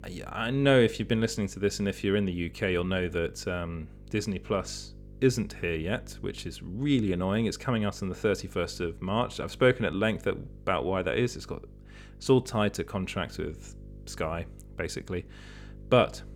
I know if you've been listening to this and if you're in the UK, you'll know that um, Disney Plus isn't here yet, which is really annoying. It's coming out on the thirty-first of March. I've spoken at length about why that is. It's got it's all tied to contracts with Sky, basically. But